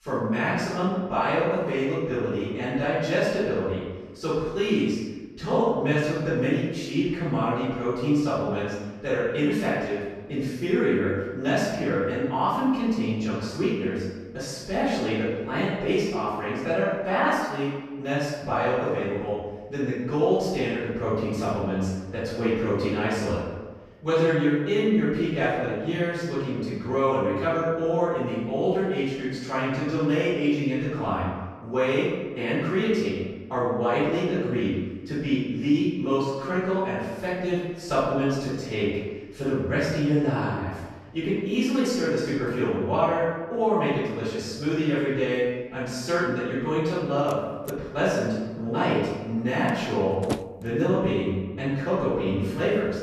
for maximum bioavailability and digestibility. So please don't mess with the many cheap commodity protein supplements that are ineffective, inferior, less pure, and often contain junk sweeteners. Especially the plant based offerings that are vastly less bioavailable than the gold standard of protein supplements, that's whey protein isolate. Whether you're in your peak athletic years looking to grow and recover, or in the older age groups trying to delay aging and decline, whey and creatine. Are widely agreed to be the most critical and effective supplements to take for the rest of your life. You can easily stir the superfuel in water or make a delicious smoothie every day. I'm certain that you're going to love the pleasant, light, natural vanilla bean and cocoa bean flavors.